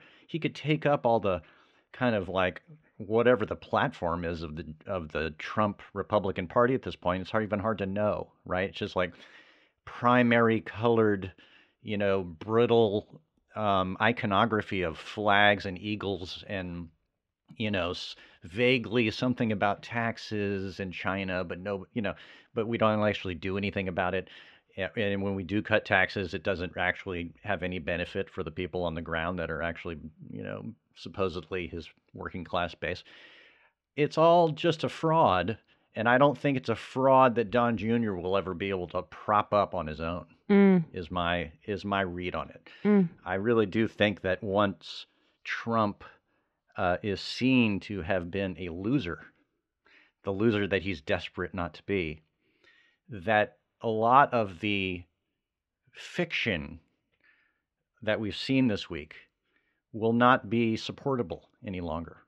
he could take up all the kind of like whatever the platform is of the of the trump republican party at this point it's hard even hard to know right it's just like Primary colored, you know, brittle um, iconography of flags and eagles, and, you know, s- vaguely something about taxes in China, but no, you know, but we don't actually do anything about it. And when we do cut taxes, it doesn't actually have any benefit for the people on the ground that are actually, you know, supposedly his working class base. It's all just a fraud. And I don't think it's a fraud that Don Jr. will ever be able to prop up on his own mm. is my is my read on it. Mm. I really do think that once Trump uh, is seen to have been a loser, the loser that he's desperate not to be, that a lot of the fiction that we've seen this week will not be supportable any longer